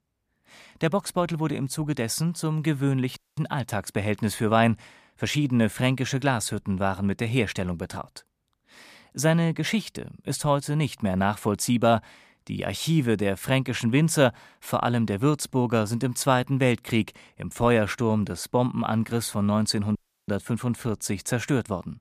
Der Boxbeutel wurde im Zuge dessen zum gewöhnlichen Alltagsbehältnis für Wein. Verschiedene fränkische Glashütten waren mit der Herstellung betraut. Seine Geschichte ist heute nicht mehr nachvollziehbar. Die Archive der fränkischen Winzer, vor allem der Würzburger, sind im Zweiten Weltkrieg, im Feuersturm des Bombenangriffs von 1945, zerstört worden.